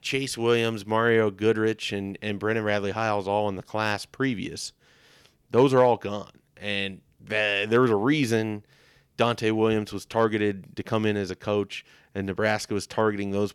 Chase Williams, Mario Goodrich, and, and Brennan Radley Hiles all in the class previous those are all gone and there was a reason Dante Williams was targeted to come in as a coach and Nebraska was targeting those